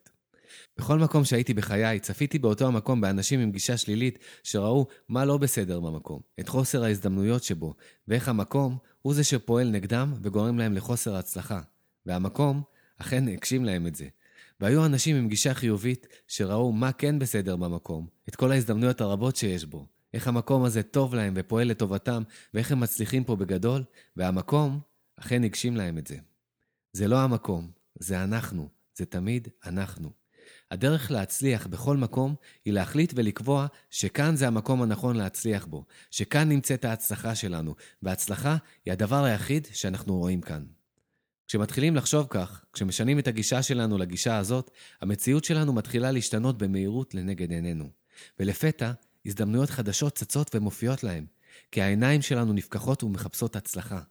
בכל מקום שהייתי בחיי, צפיתי באותו המקום באנשים עם גישה שלילית, שראו מה לא בסדר במקום, את חוסר ההזדמנויות שבו, ואיך המקום הוא זה שפועל נגדם וגורם להם לחוסר הצלחה. והמקום אכן הגשים להם את זה. והיו אנשים עם גישה חיובית, שראו מה כן בסדר במקום, את כל ההזדמנויות הרבות שיש בו, איך המקום הזה טוב להם ופועל לטובתם, ואיך הם מצליחים פה בגדול, והמקום אכן הגשים להם את זה. זה לא המקום, זה אנחנו, זה תמיד אנחנו. הדרך להצליח בכל מקום היא להחליט ולקבוע שכאן זה המקום הנכון להצליח בו, שכאן נמצאת ההצלחה שלנו, וההצלחה היא הדבר היחיד שאנחנו רואים כאן. כשמתחילים לחשוב כך, כשמשנים את הגישה שלנו לגישה הזאת, המציאות שלנו מתחילה להשתנות במהירות לנגד עינינו, ולפתע הזדמנויות חדשות צצות ומופיעות להם, כי העיניים שלנו נפקחות ומחפשות הצלחה,